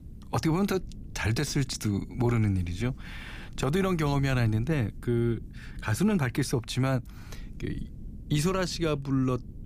보면 더잘 됐을지도 모르는 일이죠. 저도 이런 경험이 하나 있는데 그 가수는 밝힐 수 없지만 그 이소라 씨가